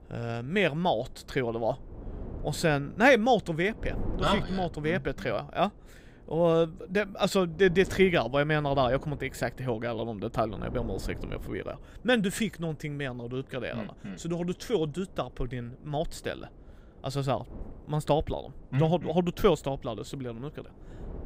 Mer mat tror jag det var. Och sen, nej mat och VP. Då ja, fick du mat och VP mm. tror jag. Ja. Och det, alltså det, det triggar vad jag menar där. Jag kommer inte exakt ihåg alla de detaljerna, jag ber om ursäkt om jag förvirrar Men du fick någonting mer när du uppgraderade. Mm. Så då har du två duttar på din matställe. Alltså såhär, man staplar dem. Mm. Då har, har du två staplade så blir de uppgraderade.